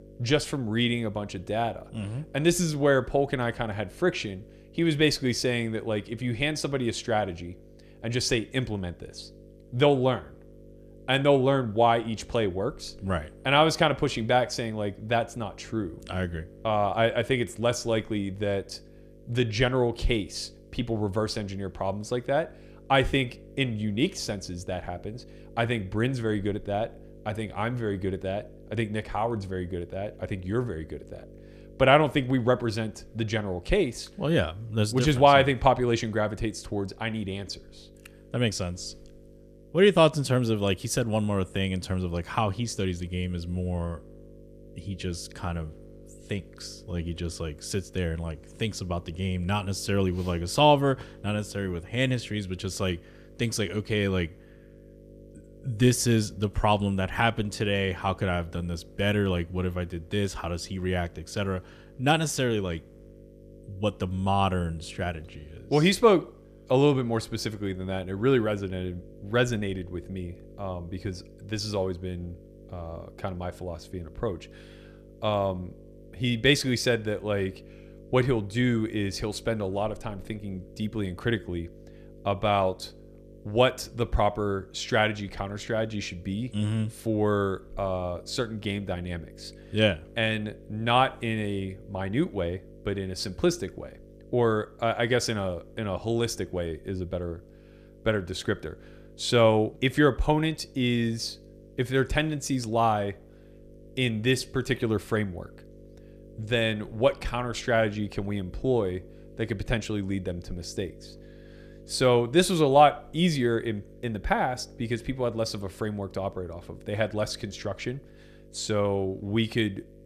just from reading a bunch of data mm-hmm. and this is where polk and i kind of had friction he was basically saying that like if you hand somebody a strategy and just say implement this they'll learn and they'll learn why each play works. Right. And I was kind of pushing back, saying, like, that's not true. I agree. Uh, I, I think it's less likely that the general case, people reverse engineer problems like that. I think, in unique senses, that happens. I think Bryn's very good at that. I think I'm very good at that. I think Nick Howard's very good at that. I think you're very good at that. But I don't think we represent the general case. Well, yeah. Which is why so. I think population gravitates towards I need answers. That makes sense. What are your thoughts in terms of like he said one more thing in terms of like how he studies the game is more he just kind of thinks like he just like sits there and like thinks about the game not necessarily with like a solver not necessarily with hand histories but just like thinks like okay like this is the problem that happened today how could I have done this better like what if I did this how does he react etc not necessarily like what the modern strategy is Well he spoke a little bit more specifically than that, and it really resonated resonated with me um, because this has always been uh, kind of my philosophy and approach. Um, he basically said that, like, what he'll do is he'll spend a lot of time thinking deeply and critically about what the proper strategy counter strategy should be mm-hmm. for uh, certain game dynamics. Yeah, and not in a minute way, but in a simplistic way. Or uh, I guess in a in a holistic way is a better better descriptor. So if your opponent is if their tendencies lie in this particular framework, then what counter strategy can we employ that could potentially lead them to mistakes? So this was a lot easier in, in the past because people had less of a framework to operate off of. They had less construction. So we could